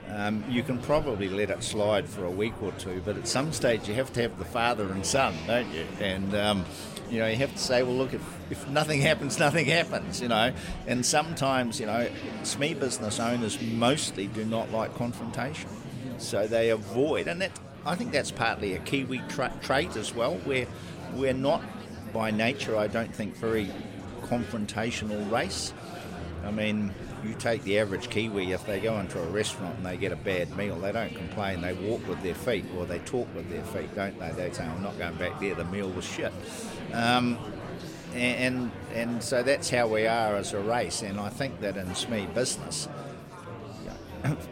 Um, you can probably let it slide for a week or two, but at some stage you have to have the father and son, don't you? And um, you know, you have to say, well, look, if if nothing happens, nothing happens, you know. And sometimes, you know, SME business owners mostly do not like confrontation, hmm. so they avoid. And that I think that's partly a Kiwi tra- trait as well, where we're not by nature, I don't think, very confrontational race. I mean. You take the average Kiwi, if they go into a restaurant and they get a bad meal, they don't complain. They walk with their feet, or they talk with their feet, don't they? They'd say, I'm not going back there. The meal was shit. Um, and, and so that's how we are as a race. And I think that in SME business, you know,